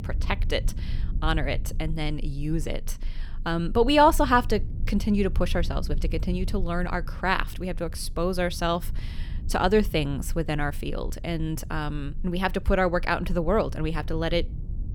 protect it, honor it and then use it. Um, but we also have to continue to push ourselves we have to continue to learn our craft we have to expose ourselves to other things within our field and, um, and we have to put our work out into the world and we have to let it